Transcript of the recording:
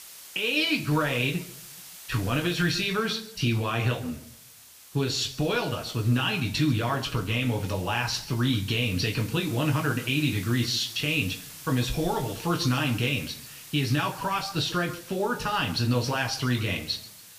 A grade to one of his receivers, T Y Hilton. Who has spoiled us with 92 yards per game over the last three games, a complete 180 degree change from his horrible first nine games? He has now crossed the stripe four times in those last three games,